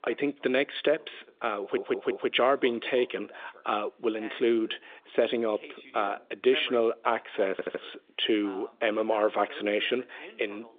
I think the next steps, uh, which are being taken, uh, will include setting up uh, additional access. To MMR vaccination in